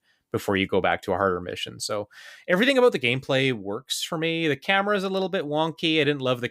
before you go back to a harder mission. So everything about the gameplay works for me the camera is a little bit wonky I didn't love the